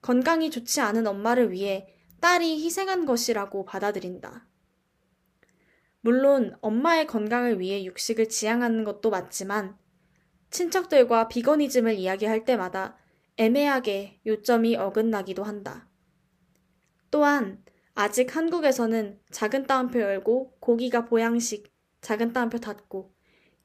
건강이 좋지 않은 엄마를 위해 딸이 희생한 것이라고 받아들인다. 물론, 엄마의 건강을 위해 육식을 지향하는 것도 맞지만, 친척들과 비거니즘을 이야기할 때마다 애매하게 요점이 어긋나기도 한다. 또한, 아직 한국에서는 작은 따옴표 열고 고기가 보양식, 작은 따옴표 닫고,